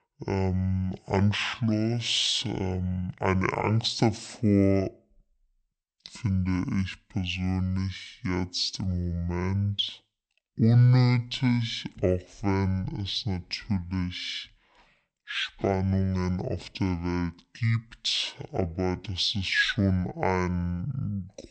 anschloss. Ähm, eine Angst davor finde ich persönlich jetzt im Moment unnötig, auch wenn es natürlich Spannungen auf der Welt gibt. Aber das ist schon ein